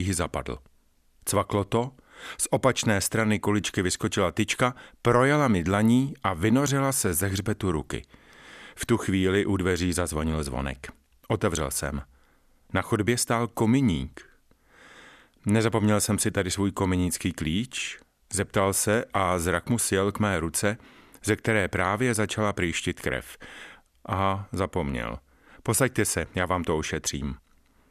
zapadl. Cvaklo to, z opačné strany količky vyskočila tyčka, projela mi dlaní a vynořila se ze hřbetu ruky. V tu chvíli u dveří zazvonil zvonek. Otevřel jsem. Na chodbě stál kominík. Nezapomněl jsem si tady svůj kominický klíč, zeptal se a zrak mu sjel k mé ruce, ze které právě začala prýštit krev. Aha, zapomněl. Posaďte se, já vám to ušetřím.